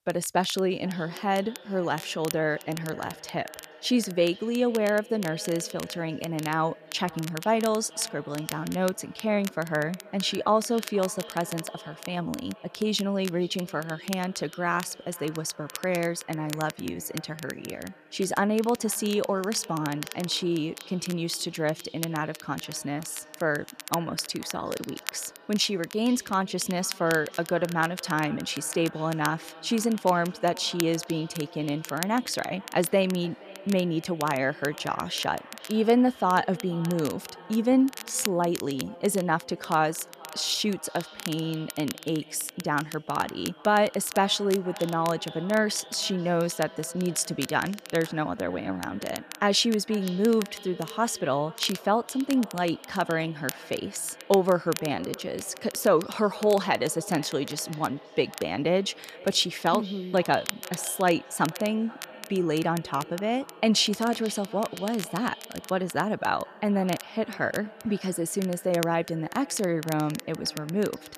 but especially in her head, her left shoulder, and her left hip. She's vaguely aware of the nurses filtering in and out, checking her vitals, scribbling down notes, and caring for her. And she also feels the presence of her family, occasionally reaching for her hand to grasp as they whisper prayers and I love yous into her ear. She's unable to see or respond, and she continues to drift in and out of consciousness for almost two solid weeks. When she regains consciousness for a good amount of time and she's stable enough, she's informed that she is being taken in for an x ray. As they meet, May need to wire her jaw shut. Even the thought of being moved, even slightly, is enough to cause shoots of pain and aches down her body. But especially with the knowledge of a nurse, she knows that this needs to be done. There's no other way around it. As she was being moved through the hospital, she felt something light covering her face over her bandages. So her whole head is essentially just one big bandage, but she felt mm-hmm. like a, a slight something be laid on top of it and she thought to herself what was that like what is that about and then it hit her because as soon as they arrived in the x-ray room it was removed